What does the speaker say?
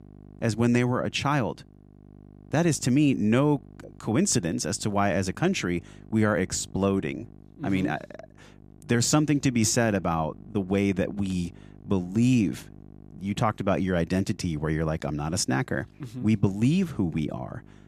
as when they were a child that is to me no coincidence as to why as a country we are exploding mm-hmm. i mean I, there's something to be said about the way that we believe you talked about your identity where you're like i'm not a snacker mm-hmm. we believe who we are